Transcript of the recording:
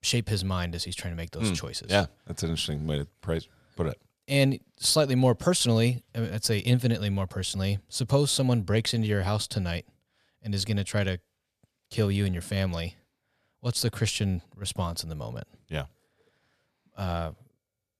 shape his mind as he's trying to make those mm, choices? Yeah, that's an interesting way to put it. And slightly more personally, I'd say infinitely more personally, suppose someone breaks into your house tonight and is going to try to kill you and your family. What's the Christian response in the moment? Yeah. Uh,